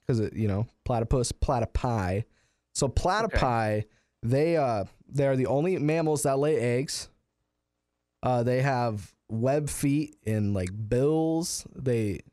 you know platypus platypi so platypi okay. they uh they are the only mammals that lay eggs uh they have web feet and like bills they